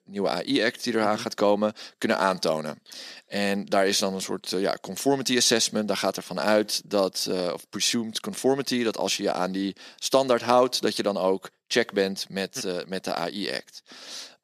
nieuwe AI-act die eraan gaat komen kunnen aantonen. En daar is dan een soort uh, ja, conformity assessment. Daar gaat ervan uit dat, uh, of presumed conformity, dat als je je aan die standaard houdt, dat je dan ook check bent met, uh, met de AI-act.